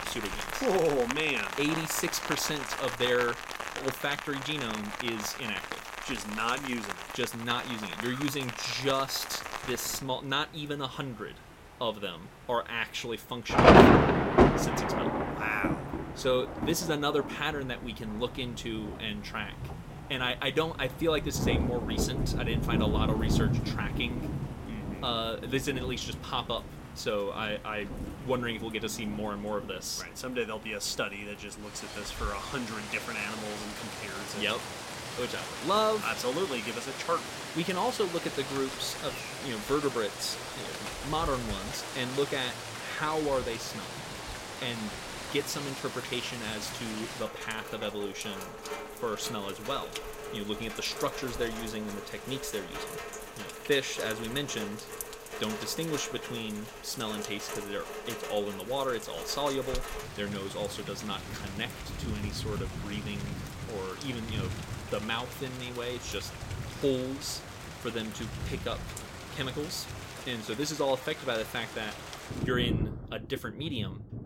pseudo genes oh man 86 percent of their olfactory genome is inactive just not using it just not using it you're using just this small not even a hundred of them are actually functional for sensing smell wow so this is another pattern that we can look into and track. And I, I don't I feel like this is a more recent. I didn't find a lot of research tracking. Mm-hmm. Uh, this didn't at least just pop up. So I I wondering if we'll get to see more and more of this. Right. someday there'll be a study that just looks at this for a hundred different animals and compares it. Yep. Which I would love. Absolutely. Give us a chart. We can also look at the groups of you know vertebrates, you know, modern ones, and look at how are they smelling and. Get some interpretation as to the path of evolution for smell as well. You know, looking at the structures they're using and the techniques they're using. You know, fish, as we mentioned, don't distinguish between smell and taste because it's all in the water; it's all soluble. Their nose also does not connect to any sort of breathing or even you know the mouth in any way. It's just holes for them to pick up chemicals, and so this is all affected by the fact that you're in a different medium